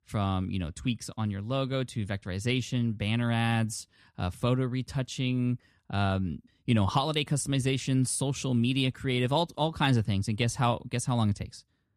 from you know tweaks on your logo to vectorization banner ads uh, photo retouching um, you know holiday customization, social media creative all, all kinds of things and guess how guess how long it takes